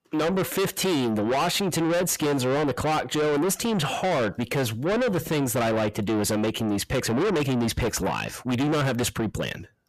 number 15 the washington redskins are on the clock joe and this team's hard because one of the things that i like to do is i'm making these picks and we are making these picks live we do not have this pre-planned